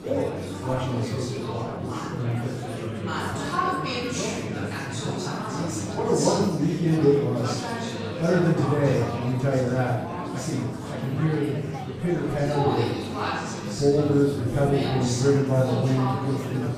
or watching on Facebook Live, which many folks are doing right now, welcome and thank you for being here. What a wonderful weekend it was. Better than today, let me tell you that. I can, I can hear the, the pitter-patter of boulders and pebbles being driven by the wind against the